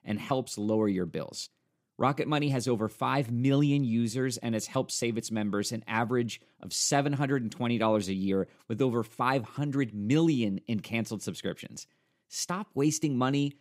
and helps lower your bills. Rocket Money has over five million users and has helped save its members an average of seven hundred and twenty dollars a year, with over five hundred million in canceled subscriptions. Stop wasting money